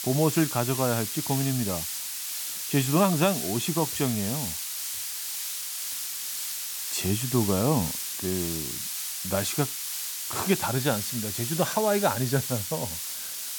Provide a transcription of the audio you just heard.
봄옷을 가져가야 할지 고민입니다. 제주도는 항상 옷이 걱정이에요. 제주도가요 그~ 날씨가 크게 다르지 않습니다 제주도 하와이가 아니잖아요